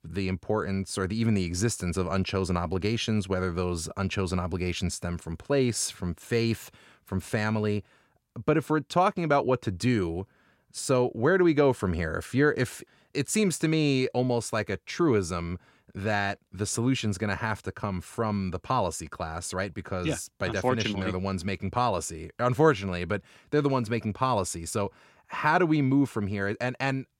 the importance or the, even the existence of unchosen obligations whether those unchosen obligations stem from place from faith from family but if we're talking about what to do so where do we go from here if you're if it seems to me almost like a truism that the solution's going to have to come from the policy class right because yeah, by definition they're the ones making policy unfortunately but they're the ones making policy so how do we move from here and and